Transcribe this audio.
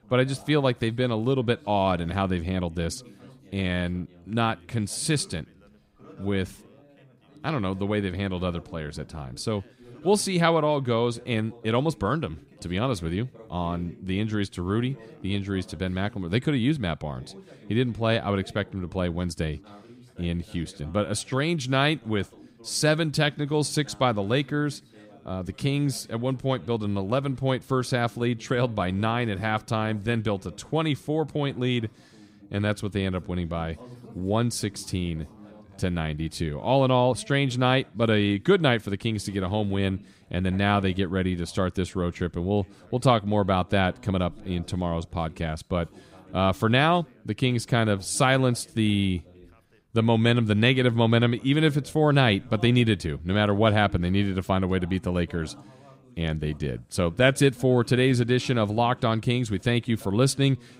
But I just feel like they've been a little bit odd in how they've handled this and not consistent with I don't know the way they've handled other players at times. So we'll see how it all goes and it almost burned them to be honest with you on the injuries to Rudy, the injuries to Ben McLemore. They could have used Matt Barnes. He didn't play. I would expect him to play Wednesday. In Houston, but a strange night with seven technicals, six by the Lakers. Uh, the Kings at one point built an eleven-point first-half lead, trailed by nine at halftime, then built a twenty-four-point lead, and that's what they end up winning by one sixteen to ninety-two. All in all, strange night, but a good night for the Kings to get a home win, and then now they get ready to start this road trip, and we'll we'll talk more about that coming up in tomorrow's podcast. But uh, for now, the Kings kind of silenced the. The momentum, the negative momentum, even if it's for a night, but they needed to. No matter what happened, they needed to find a way to beat the Lakers, and they did. So that's it for today's edition of Locked on Kings. We thank you for listening.